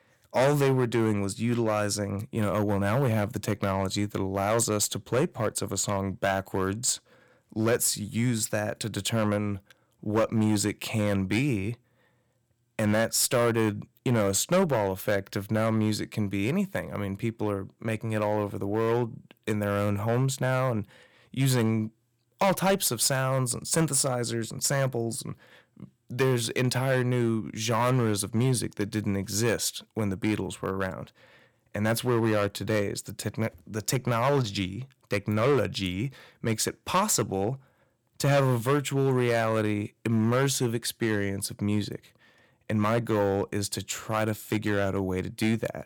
all they were doing was utilizing, you know, oh, well, now we have the technology that allows us to play parts of a song backwards. Let's use that to determine what music can be. And that started, you know, a snowball effect of now music can be anything. I mean, people are making it all over the world in their own homes now and using all types of sounds and synthesizers and samples and there's entire new genres of music that didn't exist when the beatles were around and that's where we are today is the techn- the technology technology makes it possible to have a virtual reality immersive experience of music and my goal is to try to figure out a way to do